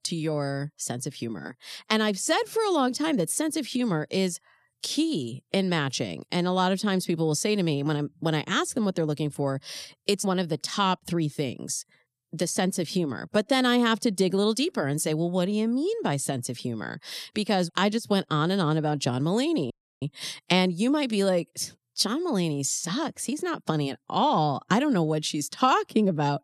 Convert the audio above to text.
to your sense of humor. And I've said for a long time that sense of humor is. Key in matching. And a lot of times people will say to me when I'm, when I ask them what they're looking for, it's one of the top three things, the sense of humor. But then I have to dig a little deeper and say, well, what do you mean by sense of humor? Because I just went on and on about John Mulaney and you might be like, John Mulaney sucks. He's not funny at all. I don't know what she's talking about.